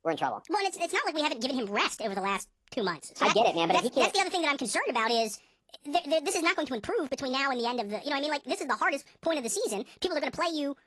We're in trouble. Well, and it's it's not like we haven't given him rest over the last two months. So I that, get it, man. But if he can't, that's the other thing that I'm concerned about. Is they're, they're, This is not going to improve between now and the end of the. You know, what I mean, like this is the hardest point of the season. People are going to play you